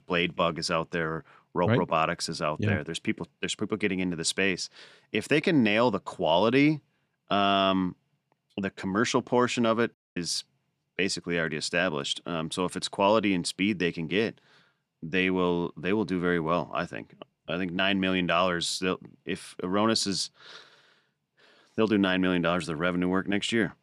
blade bug is out there, rope right? robotics is out yeah. there, there's people there's people getting into the space. If they can nail the quality, um, the commercial portion of it is basically already established. Um, so if it's quality and speed they can get, they will they will do very well, I think. I think 9 million dollars if Aronis is they'll do 9 million dollars of their revenue work next year.